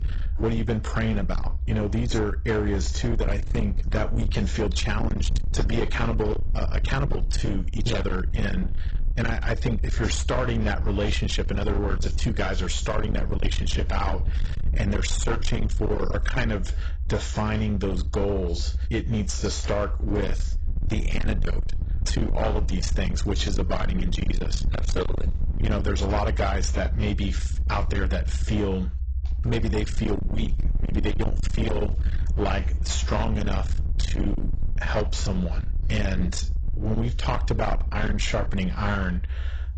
what have you been praying about you know these are areas too that i think that we can feel challenged to be accountable uh, accountable to each yeah. other in and I, I think if you're starting that relationship in other words if two guys are starting that relationship out and they're searching for or kind of defining those goals it needs to start with the antidote to all of these things which is abiding in jesus absolutely you know there's a lot of guys that may maybe out there that feel Maybe they feel weak maybe they don't feel like strong enough to help someone. and when we've talked about iron sharpening iron,